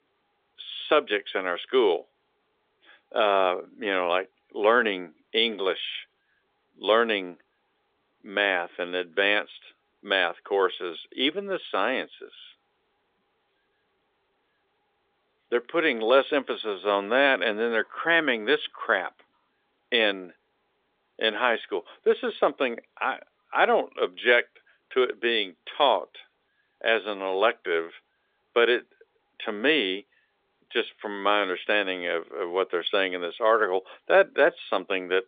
subjects in our school. Uh, you know, like learning English learning math and advanced math courses even the sciences they're putting less emphasis on that and then they're cramming this crap in in high school this is something i i don't object to it being taught as an elective but it to me just from my understanding of, of what they're saying in this article that that's something that